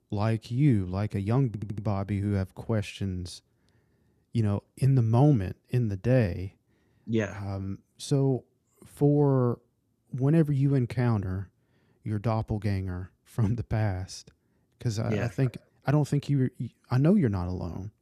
like you like a young Bobby who have questions you know in the moment in the day yeah um, so for whenever you encounter your doppelganger from the past because I, yeah. I think I don't think you, I know you're not alone.